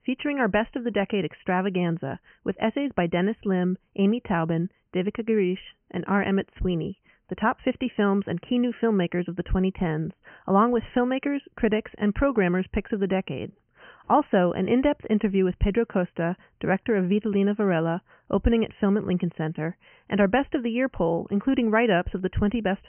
Featuring our Best of the Decade extravaganza, with essays by Dennis Lim, Amy Taubin, Devika Girish, and R. Emmett Sweeney, the top 50 films and key new filmmakers of the 2010s, along with filmmakers, critics, and programmers' picks of the decade. Also, an in depth interview with Pedro Costa, director of Vitalina Varela, opening at Film at Lincoln Center, and our Best of the Year poll, including write ups of the 20 best